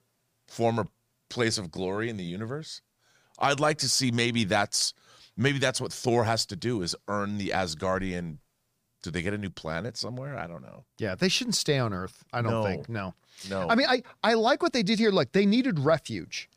former place of glory in the universe? I'd like to see maybe that's maybe that's what Thor has to do is earn the Asgardian. Do they get a new planet somewhere? I don't know. Yeah, they shouldn't stay on Earth. I don't no. think. No. No. I mean, I I like what they did here. Look, like, they needed refuge,